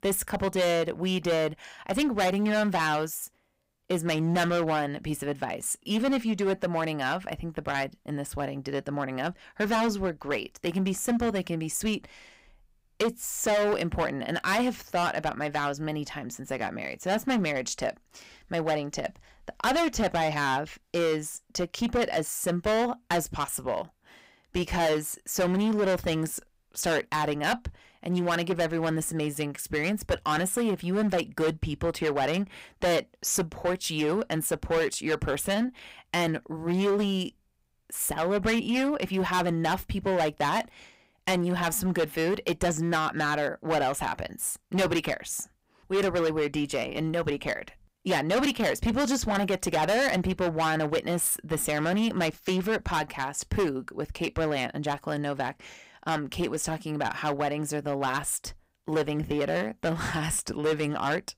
This couple did, we did. I think writing your own vows is my number one piece of advice. Even if you do it the morning of, I think the bride in this wedding did it the morning of, her vows were great. They can be simple, they can be sweet. It's so important. And I have thought about my vows many times since I got married. So that's my marriage tip, my wedding tip. The other tip I have is to keep it as simple as possible because so many little things start adding up and you want to give everyone this amazing experience. But honestly, if you invite good people to your wedding that support you and support your person and really celebrate you, if you have enough people like that, and you have some good food, it does not matter what else happens. Nobody cares. We had a really weird DJ and nobody cared. Yeah, nobody cares. People just wanna get together and people wanna witness the ceremony. My favorite podcast, Poog, with Kate Berlant and Jacqueline Novak. Um, Kate was talking about how weddings are the last living theater, the last living art